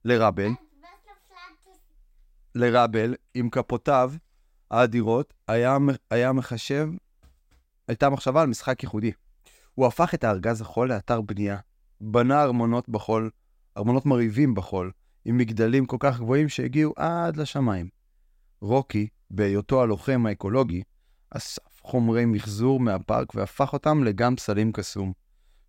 לראבל, לראבל עם כפותיו האדירות, היה, היה מחשב, הייתה מחשבה על משחק ייחודי. הוא הפך את הארגז החול לאתר בנייה, בנה ארמונות, ארמונות מרהיבים בחול, עם מגדלים כל כך גבוהים שהגיעו עד לשמיים. רוקי, בהיותו הלוחם האקולוגי, חומרי מחזור מהפארק והפך אותם לגם פסלים קסום,